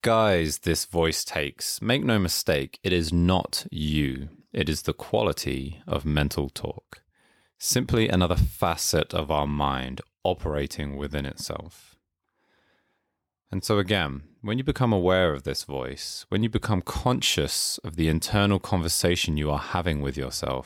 Guys, this voice takes, make no mistake, it is not you. It is the quality of mental talk, simply another facet of our mind operating within itself. And so, again, when you become aware of this voice, when you become conscious of the internal conversation you are having with